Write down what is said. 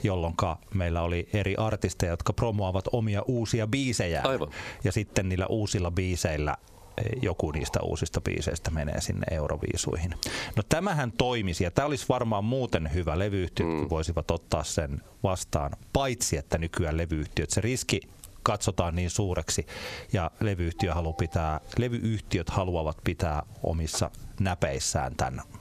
jolloin meillä oli eri artisteja, jotka promoavat omia uusia biisejä ja sitten niillä uusilla biiseillä joku niistä uusista biiseistä menee sinne Euroviisuihin. No tämähän toimisi ja tämä olisi varmaan muuten hyvä. Levyyhtiötkin mm. voisivat ottaa sen vastaan, paitsi että nykyään levyyhtiöt. Se riski katsotaan niin suureksi ja levy-yhtiö pitää, levyyhtiöt haluavat pitää omissa näpeissään tämän